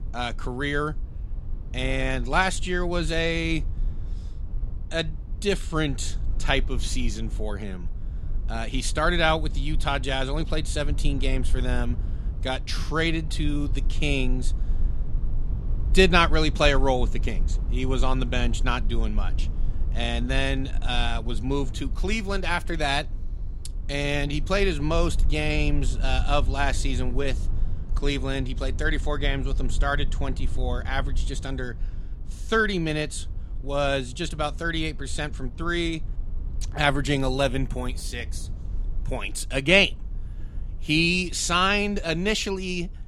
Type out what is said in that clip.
uh, career, and last year was a. A different type of season for him. Uh, he started out with the Utah Jazz, only played 17 games for them. Got traded to the Kings. Did not really play a role with the Kings. He was on the bench, not doing much. And then uh, was moved to Cleveland after that. And he played his most games uh, of last season with Cleveland. He played 34 games with them, started 24, averaged just under 30 minutes was just about 38% from three averaging 11.6 points a game he signed initially